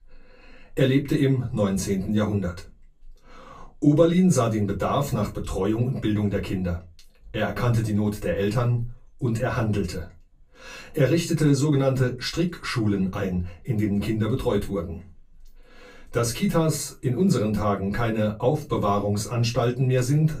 Er lebte im 19. Jahrhundert. Oberlin sah den Bedarf nach Betreuung und Bildung der Kinder. Er erkannte die Not der Eltern und er handelte. Er richtete sogenannte Strickschulen ein, in denen Kinder betreut wurden. Dass Kitas in unseren Tagen keine Aufbewahrungsanstalten mehr sind,